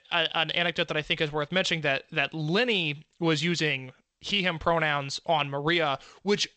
a, a, an anecdote that I think is worth mentioning that that Lenny was using he him pronouns on Maria, which